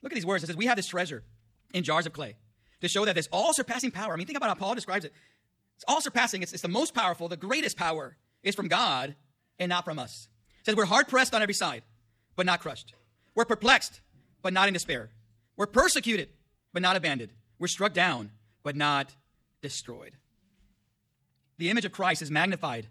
Look at these words. It says, We have this treasure in jars of clay to show that this all surpassing power. I mean, think about how Paul describes it. It's all surpassing, it's, it's the most powerful, the greatest power is from God and not from us. It says, We're hard pressed on every side, but not crushed. We're perplexed, but not in despair. We're persecuted. But not abandoned. We're struck down, but not destroyed. The image of Christ is magnified